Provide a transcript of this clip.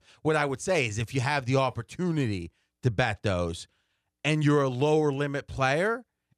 what i would say is if you have the opportunity to bet those and you're a lower limit player